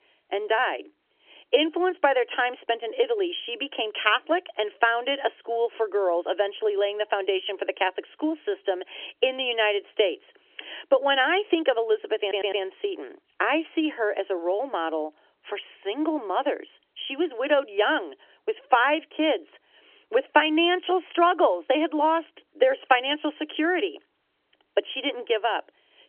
and died. Influenced by their time spent in Italy, she became Catholic and founded a school for girls, eventually laying the foundation for the Catholic school system in the United States. But when I think of Elizabeth Ann Seton, I see her as a role model for single mothers. She was widowed young with five kids with financial struggles, they had lost their financial security, but she didn't give up.